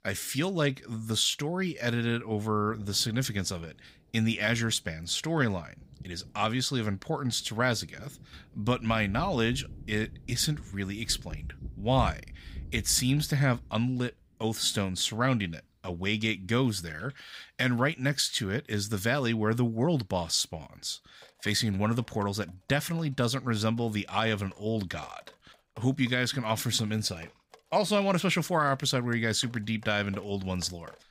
i feel like the story edited over the significance of it in the azure span storyline it is obviously of importance to razigeth but my knowledge it isn't really explained why it seems to have unlit oath stones surrounding it a way gate goes there and right next to it is the valley where the world boss spawns Facing one of the portals that definitely doesn't resemble the eye of an old god. Hope you guys can offer some insight. Also, I want a special four-hour episode where you guys super deep dive into old ones' lore.